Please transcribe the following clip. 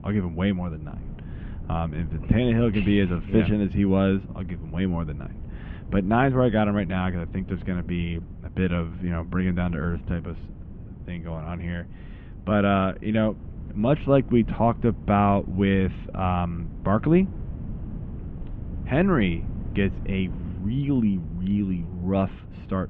give him way more than nine. Um if Hill can be as efficient yeah. as he was, I'll give him way more than nine but nine's where i got him right now because i think there's going to be a bit of you know bringing down to earth type of thing going on here but uh you know much like we talked about with um Barkley, henry gets a really really rough start